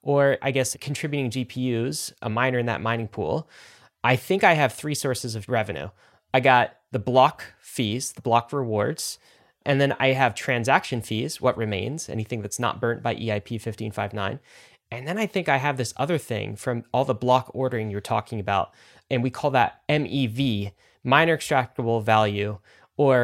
or I guess contributing GPUs, a miner in that mining pool. I think I have three sources of revenue. I got the block fees, the block rewards, and then I have transaction fees, what remains, anything that's not burnt by EIP 1559. And then I think I have this other thing from all the block ordering you're talking about. And we call that MEV, minor extractable value, or